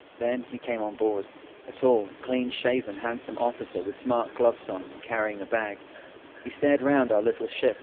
Then he came on board, a tall, clean shaven, handsome officer with smart gloves on and carrying a bag. He stared round our little ship